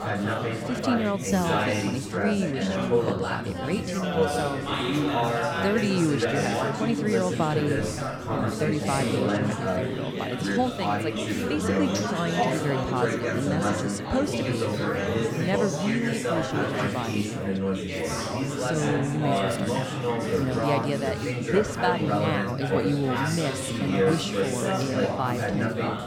of your 15 year old self. At 23, you wished you had the body of your 18 year old self. At 30, you wished you had your 23 year old body. You know, at 35, you wish you had your 30 year old body. This whole thing, it's like basically trying to be very positive. The message is supposed to be you never really appreciated your body, so you may as well start now. You know, the idea that this body now is what you will miss and wish for in 5, 10,